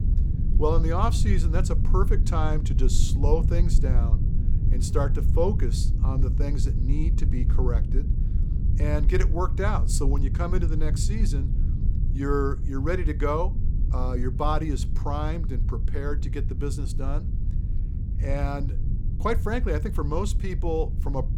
Well, in the off season, that's a perfect time to just slow things down and start to focus on the things that need to be corrected and get it worked out. So when you come into the next season, you're you're ready to go. Uh, your body is primed and prepared to get the business done, and Quite frankly, I think for most people, from a